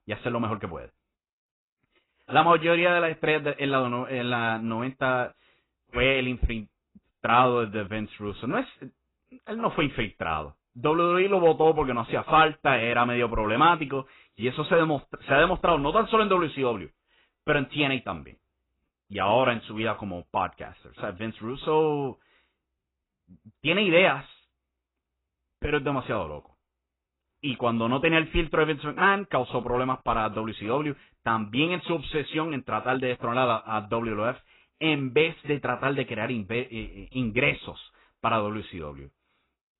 Y hacer lo mejor que puede. La mayoría de las estrellas de, en, la, en la 90 fue el infiltrado de Vince Russo. No es... Él no fue infiltrado. WWE lo votó porque no hacía falta, era medio problemático. Y eso se, demostra- se ha demostrado no tan solo en WCW, pero en TNA también. Y ahora en su vida como podcaster. O sea, Vince Russo tiene ideas, pero es demasiado loco. Y cuando no tenía el filtro de Vince McMahon, causó problemas para WCW, también en su obsesión en tratar de destronar a, la- a WWF, en vez de tratar de crear in- e- e- ingresos para WCW